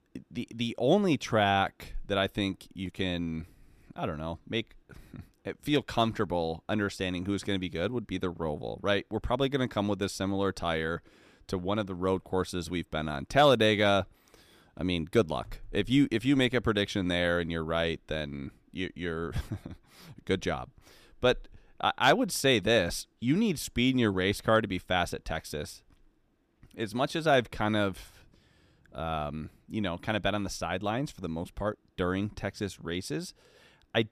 The only track that I think you can, I don't know, make it feel comfortable understanding who's going to be good would be the Roval, right? We're probably going to come with a similar tire to one of the road courses we've been on, Talladega. I mean, good luck if you if you make a prediction there and you're right, then you're good job. But I would say this, you need speed in your race car to be fast at Texas. As much as I've kind of, um, you know, kind of been on the sidelines for the most part during Texas races, I